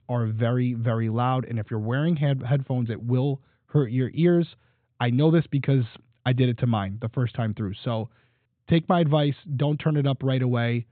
are very, very loud. And if you're wearing head- headphones, it will hurt your ears. I know this because. I did it to mine the first time through. So take my advice. Don't turn it up right away.